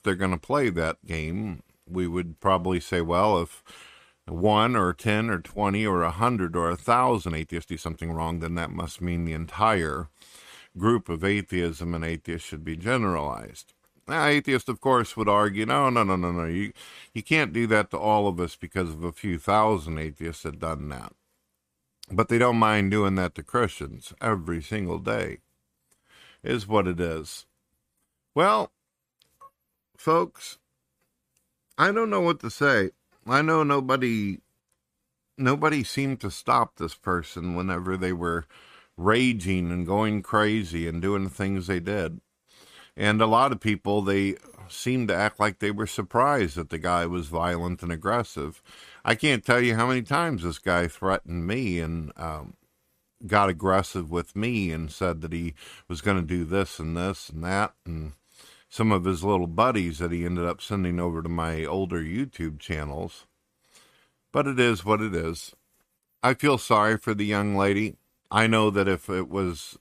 they're going to play that game, we would probably say, well, if one or ten or twenty or a hundred or a thousand atheists do something wrong, then that must mean the entire group of atheism and atheists should be generalized. Uh, atheists of course would argue, no no no no no you, you can't do that to all of us because of a few thousand atheists had done that. But they don't mind doing that to Christians every single day. Is what it is. Well, folks, I don't know what to say. I know nobody nobody seemed to stop this person whenever they were raging and going crazy and doing the things they did. And a lot of people, they seem to act like they were surprised that the guy was violent and aggressive. I can't tell you how many times this guy threatened me and um, got aggressive with me and said that he was going to do this and this and that. And some of his little buddies that he ended up sending over to my older YouTube channels. But it is what it is. I feel sorry for the young lady. I know that if it was